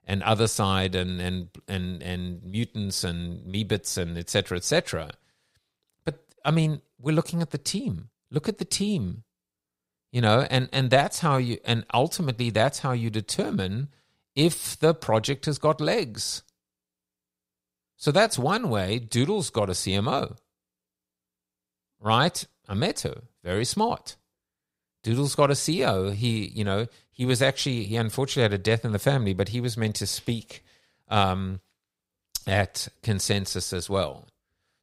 and other side and and and and mutants and mebits and etc cetera, etc cetera. but i mean we're looking at the team look at the team you know and and that's how you and ultimately that's how you determine if the project has got legs so that's one way doodle's got a cmo right a meta very smart Doodle's got a CEO. He, you know, he was actually, he unfortunately had a death in the family, but he was meant to speak um, at consensus as well.